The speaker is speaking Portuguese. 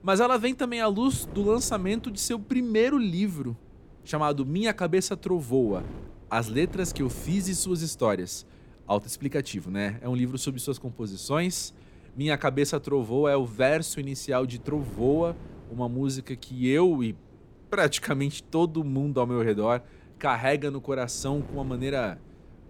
Mas ela vem também à luz do lançamento de seu primeiro livro, chamado Minha Cabeça Trovoa: As Letras Que Eu Fiz e Suas Histórias. Alto explicativo, né? É um livro sobre suas composições. Minha cabeça trovou é o verso inicial de Trovoa, uma música que eu e praticamente todo mundo ao meu redor carrega no coração com uma maneira